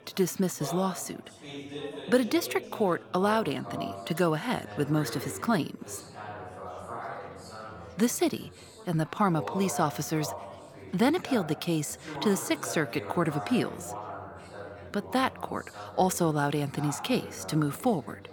to dismiss his lawsuit, but a district court allowed Anthony to go ahead with most of his claims. The city and the Parma police officers then appealed the case to the Sixth Circuit Court of Appeals, but that court also allowed Anthony's case to move forward.